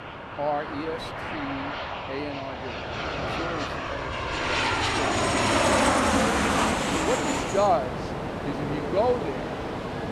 Azure is the color blue. Standard, one word, dot com. So what this does is if you go there,